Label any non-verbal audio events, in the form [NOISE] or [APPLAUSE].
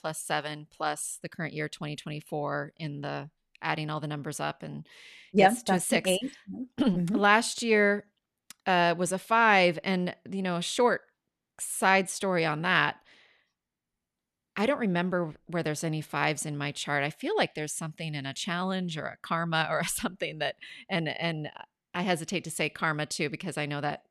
seven plus the current year 2024 in the adding all the numbers up and yes yeah, to six [CLEARS THROAT] last year uh, was a five and you know a short side story on that I don't remember where there's any fives in my chart. I feel like there's something in a challenge or a karma or something that and and I hesitate to say karma too because I know that